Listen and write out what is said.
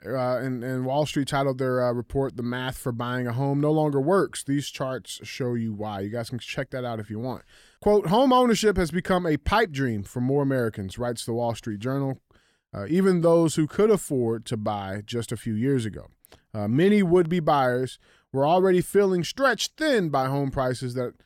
and, and wall street titled their uh, report the math for buying a home no longer works these charts show you why you guys can check that out if you want quote home ownership has become a pipe dream for more americans writes the wall street journal uh, even those who could afford to buy just a few years ago uh, many would be buyers were already feeling stretched thin by home prices that